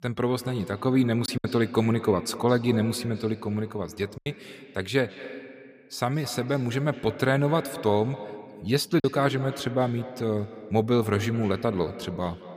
ten provoz není takový, nemusíme tolik komunikovat s kolegy, nemusíme tolik komunikovat s dětmi, takže sami sebe můžeme potrénovat v tom, jestli dokážeme třeba mít mobil v režimu letadlo, třeba